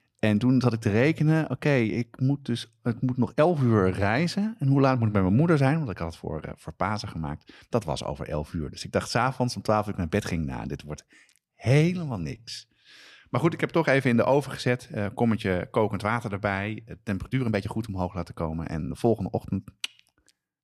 En toen zat ik te rekenen, oké, okay, ik moet dus ik moet nog elf uur reizen. En hoe laat moet ik bij mijn moeder zijn? Want ik had het voor, uh, voor Pazen gemaakt. Dat was over elf uur. Dus ik dacht, s Avonds om twaalf uur ik naar bed ging. Nou, dit wordt helemaal niks. Maar goed, ik heb toch even in de oven gezet. Uh, kommetje kokend water erbij. De temperatuur een beetje goed omhoog laten komen. En de volgende ochtend